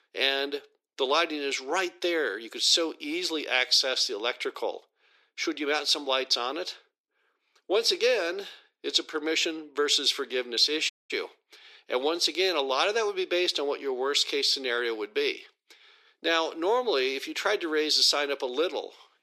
and The lighting is right there. You could so easily access the electrical. Should you mount some lights on it? Once again, it's a permission versus forgiveness issue. And once again, a lot of that would be based on what your worst case scenario would be. Now, normally, if you tried to raise the sign up a little